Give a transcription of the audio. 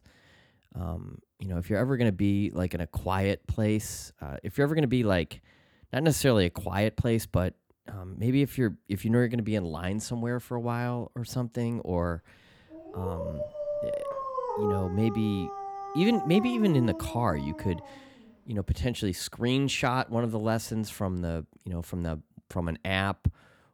Um, you know, if you're ever going to be like in a quiet place, uh, if you're ever going to be like, not necessarily a quiet place, but um, maybe if you're, if you know you're going to be in line somewhere for a while or something, or, um, you know, maybe even, maybe even in the car, you could, you know, potentially screenshot one of the lessons from the, you know, from the, from an app